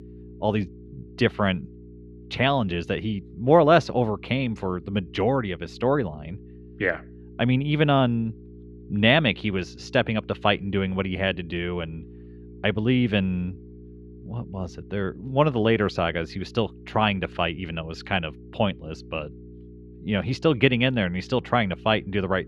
all these different challenges that he more or less overcame for the majority of his storyline. Yeah. I mean, even on Namek, he was stepping up to fight and doing what he had to do. And I believe in what was it there? One of the later sagas, he was still trying to fight, even though it was kind of pointless. But you know, he's still getting in there and he's still trying to fight and do the